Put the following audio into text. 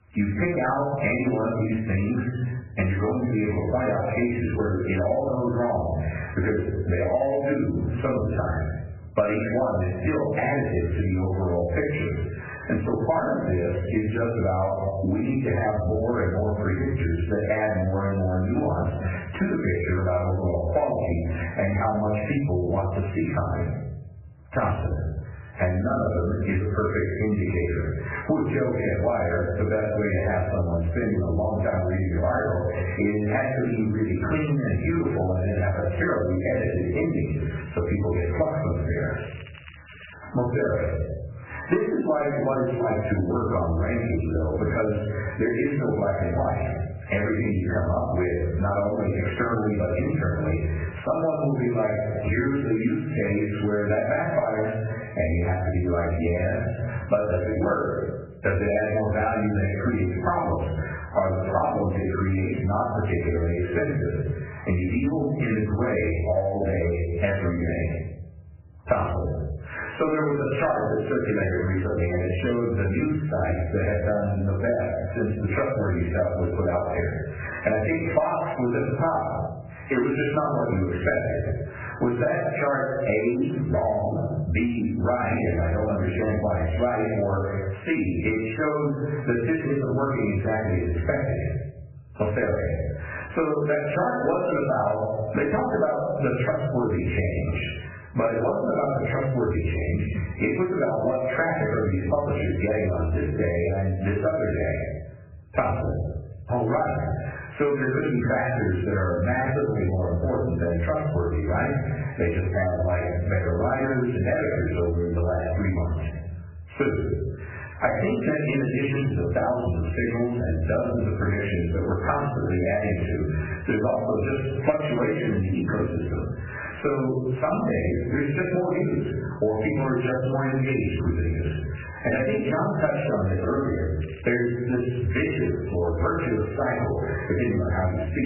you pick out any one of these things. And you're going to be able to point out cases where it all goes wrong because they all do some of the time. But each one is still additive to the overall picture. And so part of this is just about we need to have more and more predictors that add more and more nuance to the picture about overall quality and how much people want to see something. Thompson and none of them is a perfect indicator. We joke at Wired, the best way to have someone spending a long time reading your article is has to be really clean and beautiful and then have a terribly edited ending so people get fluxum there. Moseri. This is like what it's like to work on ranking though because there is no black and white. Everything you come up with, not only externally but internally, someone will be like, Here's a use case where that backfires. And you have to be like, Yes, but does it work? Does it add more value than it creates problems? Are the problems it creates not particularly expensive? And you deal in the gray all day, every day. Thompson. So, there was a chart that circulated recently, and it showed the news sites that had done the best since the trustworthy stuff was put out there. And I think Fox was at the top. It was just not what you expected. Was that chart A, wrong, B, right, and I don't understand why it's right, or C, it shows that this isn't working exactly as expected? Well, sorry. So, that chart wasn't about. They talked about the trustworthy change. But it wasn't about the trustworthy change, it was about what traffic are these publishers getting on this day and this other day. Thompson. Oh, right. So there could be factors that are massively more important than trustworthy, right? They just have, like, better writers and editors over the last three months. Sue. I think that in addition to the thousands of signals and dozens of predictions that we're constantly adding to, there's also just fluctuation in the ecosystem. So some days there's just more news, or people are just more engaged with the news. And I think John touched on this earlier. There's this vicious or virtuous cycle, depending on how you